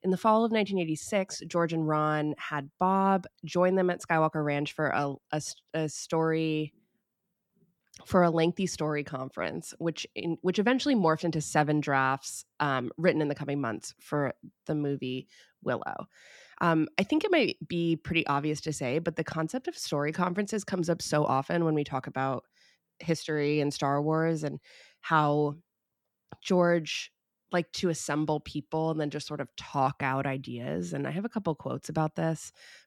in the fall of 1986 george and ron had bob join them at skywalker ranch for a, a, a story for a lengthy story conference which, in, which eventually morphed into seven drafts um, written in the coming months for the movie willow um, i think it might be pretty obvious to say but the concept of story conferences comes up so often when we talk about history and star wars and how George liked to assemble people and then just sort of talk out ideas. And I have a couple quotes about this,